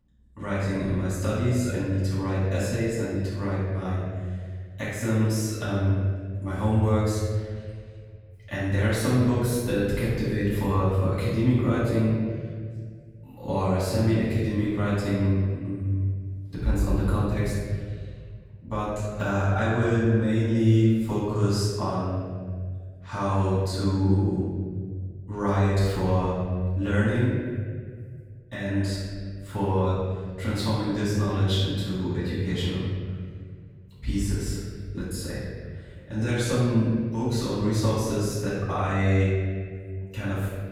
writing in my studies. I need to write essays, I need to write my exams, um, my homeworks. And there are some books that captivate for, for academic writing or semi academic writing, mm, depends on the context. But uh, I will mainly focus on. How to write for learning and for transforming this knowledge into educational pieces, let's say. And there are some books on resources that I kind of